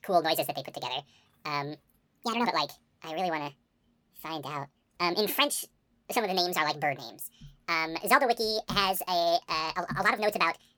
cool noises that they put together. Um, yeah, I don't know. But like, I really want to find out. um, In French, some of the names are like bird names. Um, Zelda Wiki has a, uh, a a lot of notes about.